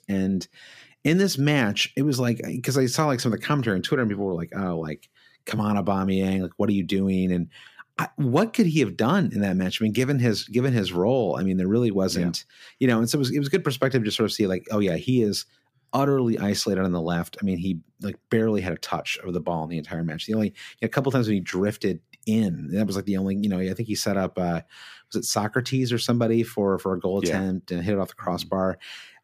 and. In this match, it was like because I saw like some of the commentary on Twitter and people were like, Oh, like, come on, Aubameyang. like, what are you doing? And I, what could he have done in that match? I mean, given his given his role, I mean, there really wasn't, yeah. you know, and so it was it was a good perspective to sort of see like, oh yeah, he is utterly isolated on the left. I mean, he like barely had a touch of the ball in the entire match. The only a couple of times when he drifted in, that was like the only, you know, I think he set up uh was it Socrates or somebody for for a goal attempt yeah. and hit it off the crossbar. Mm-hmm.